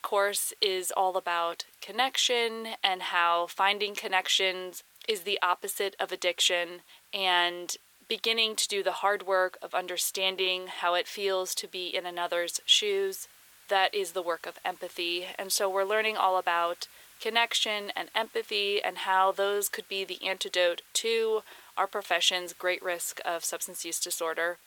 course is all about connection and how finding connections is the opposite of addiction and beginning to do the hard work of understanding how it feels to be in another's shoes that is the work of empathy and so we're learning all about connection and empathy and how those could be the antidote to our profession's great risk of substance use disorder